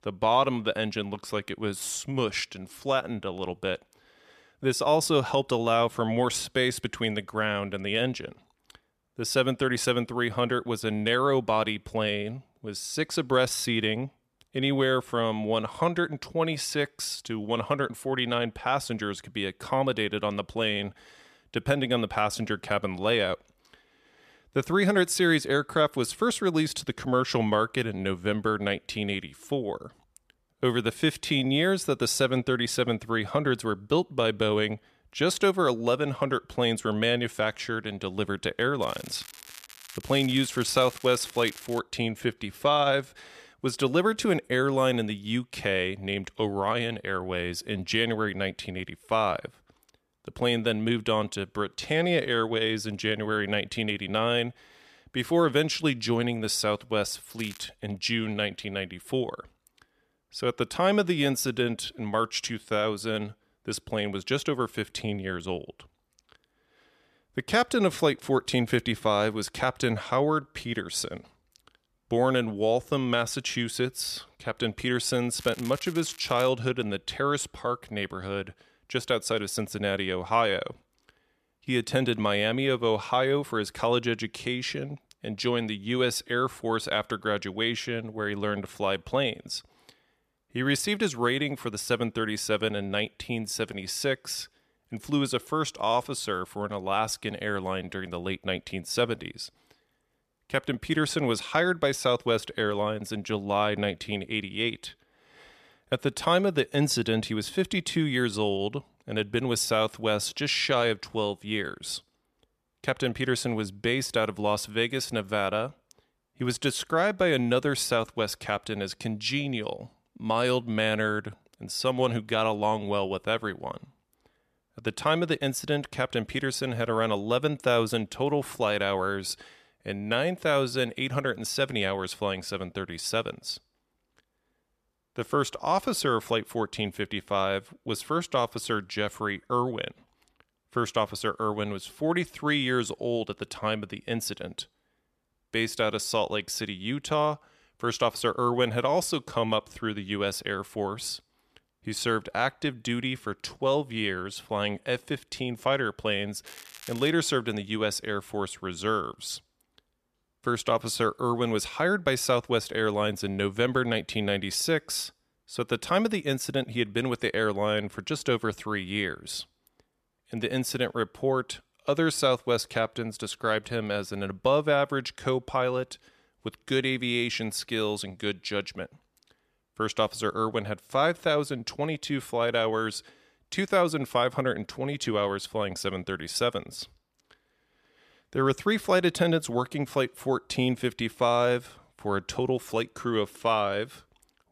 The bottom of the engine looks like it was smushed and flattened a little bit. This also helped allow for more space between the ground and the engine. The 737-300 was a narrow-body plane with 6 abreast seating. Anywhere from 126 to 149 passengers could be accommodated on the plane, depending on the passenger cabin layout. The 300 series aircraft was first released to the commercial market in November 1984. Over the 15 years that the 737 300s were built by Boeing, just over 1,100 planes were manufactured and delivered to airlines. The plane used for Southwest Flight 1455 was delivered to an airline in the UK named Orion Airways in January 1985. The plane then moved on to Britannia Airways in January 1989 before eventually joining the Southwest fleet in June 1994. So at the time of the incident in March 2000, this plane was just over 15 years old. The captain of flight 1455 was Captain Howard Peterson. Born in Waltham, Massachusetts, Captain Peterson spent much of his childhood in the Terrace Park neighborhood just outside of Cincinnati, Ohio. He attended Miami of Ohio for his college education and joined the US Air Force after graduation where he learned to fly planes. He received his rating for the 737 in 1976 and flew as a first officer for an Alaskan airline during the late 1970s. Captain Peterson was hired by Southwest Airlines in July 1988. At the time of the incident, he was 52 years old and had been with Southwest just shy of 12 years. Captain Peterson was based out of Las Vegas, Nevada. He was described by another Southwest captain as congenial, mild mannered, and someone who got along well with everyone. At the time of the incident, Captain Peterson had around 11,000 total flight hours. And 9,870 hours flying 737s. The first officer of Flight 1455 was First Officer Jeffrey Irwin. First Officer Irwin was 43 years old at the time of the incident. Based out of Salt Lake City, Utah, First Officer Irwin had also come up through the U.S. Air Force. He served active duty for 12 years flying F 15 fighter planes and later served in the U.S. Air Force Reserves. First Officer Irwin was hired by Southwest Airlines in November 1996, so at the time of the incident, he had been with the airline for just over three years. In the incident report, other Southwest captains described him as an above average co pilot with good aviation skills and good judgment. First Officer Irwin had 5,022 flight hours, 2,522 hours flying 737s there were three flight attendants working flight 1455 for a total flight crew of five